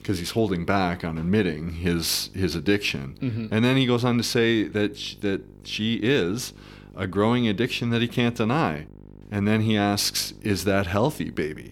um, he's holding back on admitting his, his addiction. Mm-hmm. And then he goes on to say that, sh- that she is a growing addiction that he can't deny. And then he asks, is that healthy, baby?